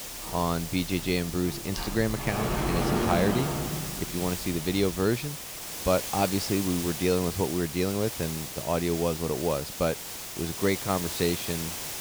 on BJJ and Brew's Instagram account in its entirety if you want to see the video version. But obviously, we were dealing with what we were dealing with, and the audio was what it was. But it was a great conversation.